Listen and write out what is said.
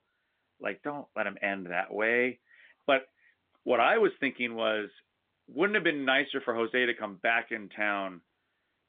like don't let him end that way. But what I was thinking was, wouldn't it have been nicer for Jose to come back in town